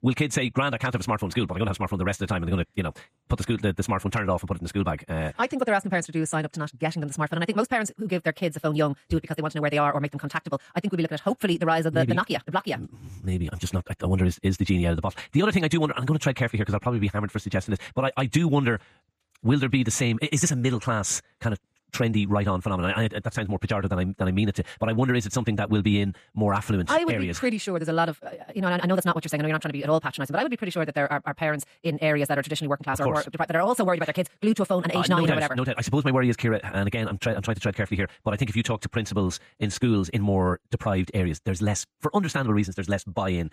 Will kids say, Grand, I can't have a smartphone in school, but I'm going to have a smartphone the rest of the time, and they're going to, you know. Put the school the, the smartphone, turn it off, and put it in the school bag. Uh, I think what they're asking parents to do is sign up to not getting them the smartphone. And I think most parents who give their kids a phone young do it because they want to know where they are or make them contactable. I think we'll be looking at hopefully the rise of the maybe, the Nokia, the Blockia. M- maybe I'm just not. I, I wonder is is the genie out of the bottle? The other thing I do wonder, and I'm going to tread carefully here because I'll probably be hammered for suggesting this, but I I do wonder. Will there be the same? Is this a middle class kind of trendy right on phenomenon? I, I, that sounds more pejorative than I than I mean it to. But I wonder, is it something that will be in? More affluent areas. I would areas. be pretty sure there's a lot of, uh, you know, and I know that's not what you're saying. I know you're not trying to be at all patronizing, but I would be pretty sure that there are, are parents in areas that are traditionally working class of or more deprived that are also worried about their kids glued to a phone and age uh, no nine doubt, or whatever. No doubt. I suppose my worry is, Kira, and again, I'm, tra- I'm trying to tread carefully here, but I think if you talk to principals in schools in more deprived areas, there's less, for understandable reasons, there's less buy in